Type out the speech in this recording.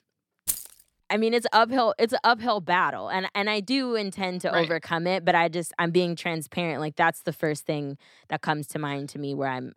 i mean it's uphill it's an uphill battle and and i do intend to right. overcome it but i just i'm being transparent like that's the first thing that comes to mind to me where i'm